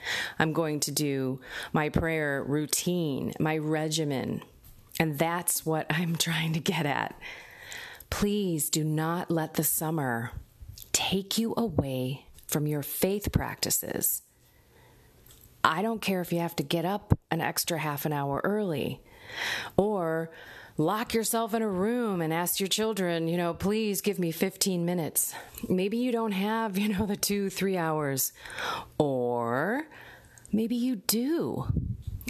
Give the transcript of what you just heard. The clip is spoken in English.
I'm going to do my prayer routine, my regimen. And that's what I'm trying to get at. Please do not let the summer take you away from your faith practices. I don't care if you have to get up an extra half an hour early or lock yourself in a room and ask your children, you know, please give me 15 minutes. Maybe you don't have, you know, the two, three hours, or maybe you do.